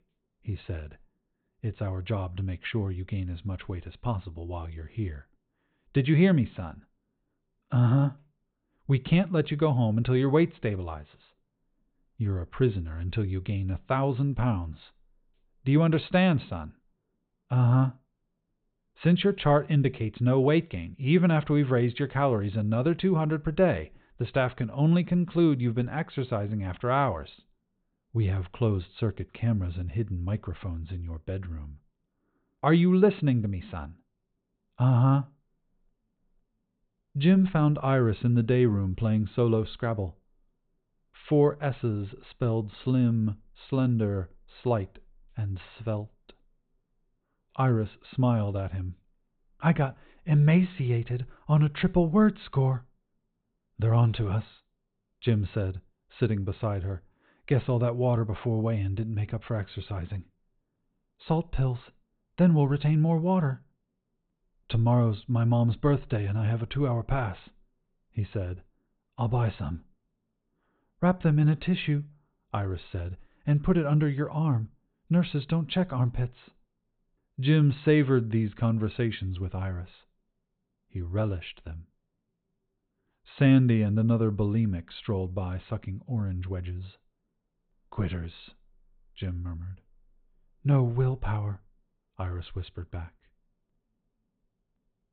he said. It's our job to make sure you gain as much weight as possible while you're here. Did you hear me, son? Uh huh. We can't let you go home until your weight stabilizes. You're a prisoner until you gain a thousand pounds. Do you understand, son? Uh huh. Since your chart indicates no weight gain, even after we've raised your calories another 200 per day, the staff can only conclude you've been exercising after hours. We have closed circuit cameras and hidden microphones in your bedroom. Are you listening to me, son? Uh huh. Jim found Iris in the day room playing solo Scrabble. Four S's spelled slim, slender, slight, and svelte. Iris smiled at him. I got emaciated on a triple word score. They're on to us, Jim said, sitting beside her. Guess all that water before weigh in didn't make up for exercising. Salt pills. Then we'll retain more water. Tomorrow's my mom's birthday, and I have a two hour pass, he said. I'll buy some. Wrap them in a tissue, Iris said, and put it under your arm. Nurses don't check armpits. Jim savored these conversations with Iris. He relished them. Sandy and another bulimic strolled by, sucking orange wedges. Quitters, Jim murmured. No willpower, Iris whispered back.